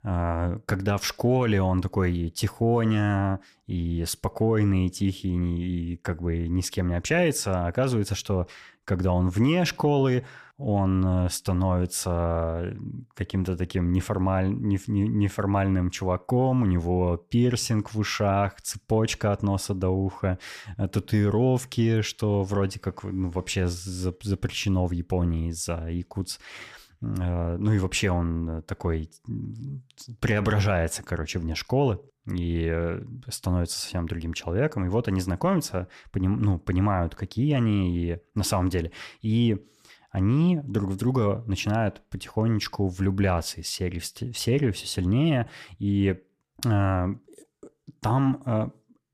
когда в школе он такой тихоня и спокойный, и тихий, и как бы ни с кем не общается, оказывается, что когда он вне школы, он становится каким-то таким неформаль... неф... неформальным чуваком, у него пирсинг в ушах, цепочка от носа до уха, татуировки, что вроде как вообще запрещено в Японии за якутс. Ну и вообще он такой, преображается, короче, вне школы, и становится совсем другим человеком. И вот они знакомятся, ну, понимают, какие они и на самом деле. И они друг в друга начинают потихонечку влюбляться из серии в серию все сильнее. И там